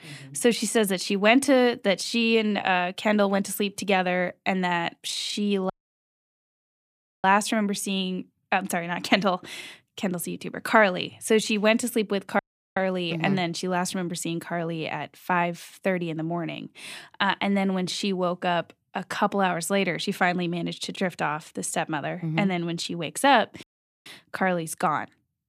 so she says that she went to that she and uh, kendall went to sleep together and that she last remember seeing oh, i'm sorry not kendall kendall's a youtuber carly so she went to sleep with carly mm-hmm. and then she last remember seeing carly at 5.30 in the morning uh, and then when she woke up a couple hours later she finally managed to drift off the stepmother mm-hmm. and then when she wakes up carly's gone